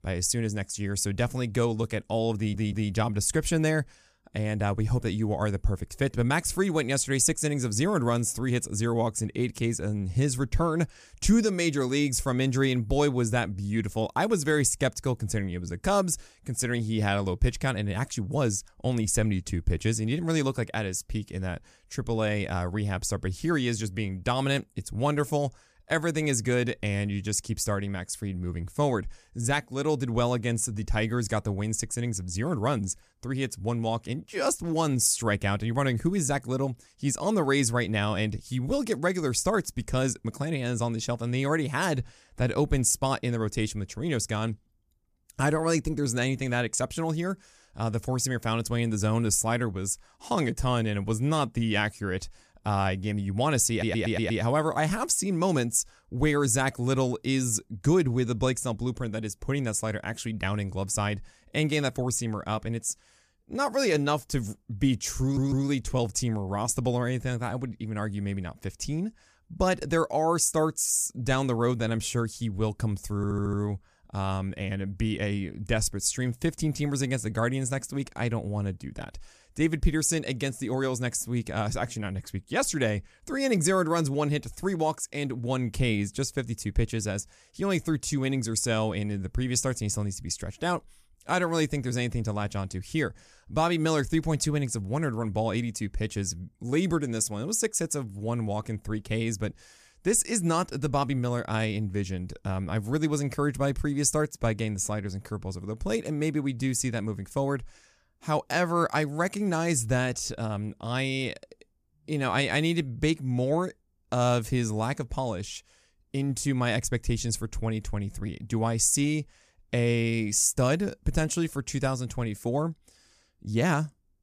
by as soon as next year. So definitely go look at all of the job description there. And uh, we hope that you are the perfect fit. But Max Free went yesterday six innings of zeroed runs, three hits, zero walks, and eight Ks. And his return to the major leagues from injury. And boy, was that beautiful. I was very skeptical considering it was the Cubs, considering he had a low pitch count. And it actually was only 72 pitches. And he didn't really look like at his peak in that AAA uh, rehab start. But here he is just being dominant. It's wonderful. Everything is good, and you just keep starting Max Freed moving forward. Zach Little did well against the Tigers, got the win six innings of zero runs, three hits, one walk, and just one strikeout. And you're wondering who is Zach Little? He's on the raise right now, and he will get regular starts because McClanahan is on the shelf, and they already had that open spot in the rotation with Torino's gone. I don't really think there's anything that exceptional here. Uh, the four-seamer found its way in the zone. The slider was hung a ton, and it was not the accurate uh, game you want to see. However, I have seen moments where Zach Little is good with the Blake Snell blueprint that is putting that slider actually down in glove side and getting that four-seamer up. And it's not really enough to be truly 12-teamer rosterable or anything like that. I would even argue maybe not 15, but there are starts down the road that I'm sure he will come through. Um, and be a desperate stream 15 teamers against the guardians next week i don't want to do that david peterson against the orioles next week Uh actually not next week yesterday 3 innings zeroed runs 1 hit 3 walks and 1 ks just 52 pitches as he only threw 2 innings or so in, in the previous starts and he still needs to be stretched out i don't really think there's anything to latch onto here bobby miller 3.2 innings of 100 run ball 82 pitches labored in this one it was 6 hits of 1 walk and 3 ks but this is not the bobby miller i envisioned um, i really was encouraged by previous starts by getting the sliders and curveballs over the plate and maybe we do see that moving forward however i recognize that um, i you know I, I need to bake more of his lack of polish into my expectations for 2023 do i see a stud potentially for 2024 yeah